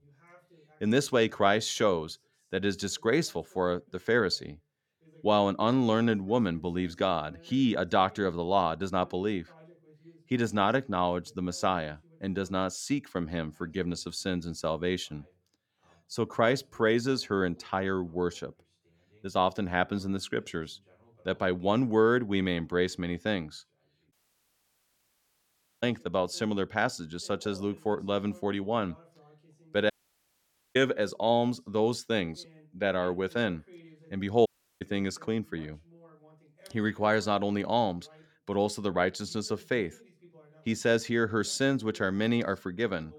in this way christ shows that it is disgraceful for the pharisee. while an unlearned woman believes god, he, a doctor of the law, does not believe. he does not acknowledge the messiah. And does not seek from him forgiveness of sins and salvation. So Christ praises her entire worship. This often happens in the scriptures that by one word we may embrace many things. length about similar passages, such as Luke four eleven forty one. But give as alms those things that are within, and behold, everything is clean for you. He requires not only alms but also the righteousness of faith. He says here, Her sins, which are many, are forgiven,